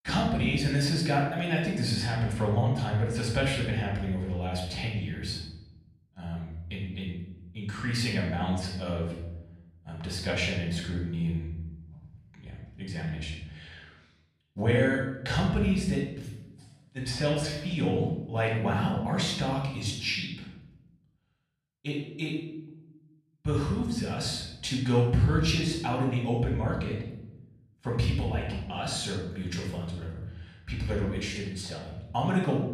companies, and this has got—I mean, I think this has happened for a long time, but it's especially been happening over the last ten years, um, in in increasing amounts of um, discussion and scrutiny and yeah, examination, where companies that. V- themselves feel like, wow, our stock is cheap. It it behooves us to go purchase out in the open market from people like us or mutual funds or whatever, people that are interested in selling. I'm gonna go